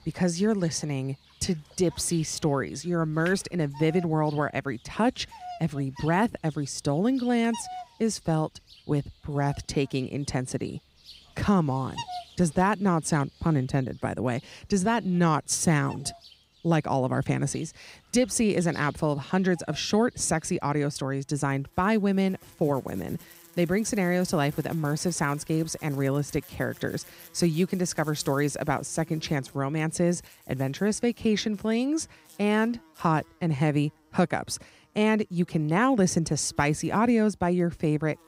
because you're listening to dipsy stories. You're immersed in a vivid world where every touch, every breath, every stolen glance is felt with breathtaking intensity. Come on. Does that not sound, pun intended, by the way, does that not sound? Like all of our fantasies, Dipsy is an app full of hundreds of short, sexy audio stories designed by women for women. They bring scenarios to life with immersive soundscapes and realistic characters so you can discover stories about second chance romances, adventurous vacation flings, and hot and heavy hookups. And you can now listen to spicy audios by your favorite